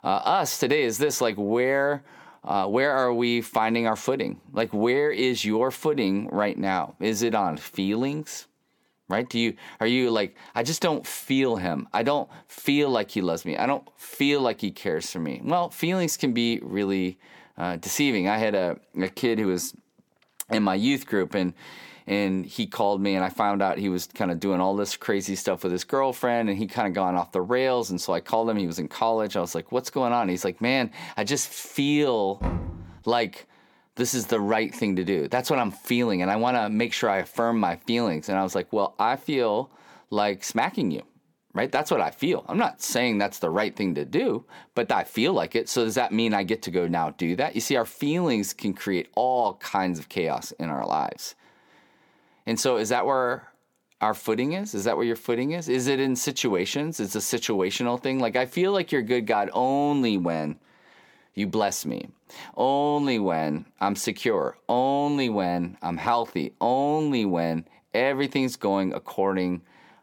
uh, us today is this: like, where uh, where are we finding our footing? Like, where is your footing right now? Is it on feelings? Right? Do you are you like? I just don't feel him. I don't feel like he loves me. I don't feel like he cares for me. Well, feelings can be really uh, deceiving. I had a, a kid who was in my youth group and. And he called me, and I found out he was kind of doing all this crazy stuff with his girlfriend, and he kind of gone off the rails. And so I called him, he was in college. I was like, What's going on? And he's like, Man, I just feel like this is the right thing to do. That's what I'm feeling, and I wanna make sure I affirm my feelings. And I was like, Well, I feel like smacking you, right? That's what I feel. I'm not saying that's the right thing to do, but I feel like it. So does that mean I get to go now do that? You see, our feelings can create all kinds of chaos in our lives. And so, is that where our footing is? Is that where your footing is? Is it in situations? It's a situational thing. Like, I feel like you're a good, God, only when you bless me, only when I'm secure, only when I'm healthy, only when everything's going according